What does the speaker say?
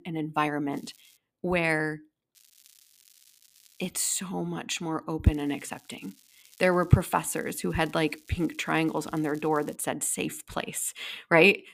an environment where it's so much more open and accepting. There were professors who had like pink triangles on their door that said safe place, right?